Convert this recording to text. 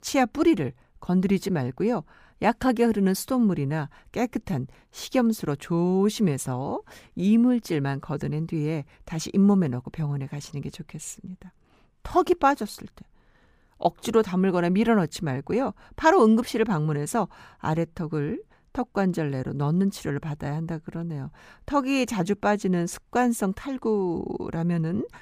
치아 뿌리를 건드리지 말고요. 약하게 흐르는 수돗물이나 깨끗한 식염수로 조심해서 이물질만 걷어낸 뒤에 다시 잇몸에 넣고 병원에 가시는 게 좋겠습니다 턱이 빠졌을 때 억지로 담을거나 밀어넣지 말고요 바로 응급실을 방문해서 아래 턱을 턱관절 내로 넣는 치료를 받아야 한다 그러네요 턱이 자주 빠지는 습관성 탈구라면은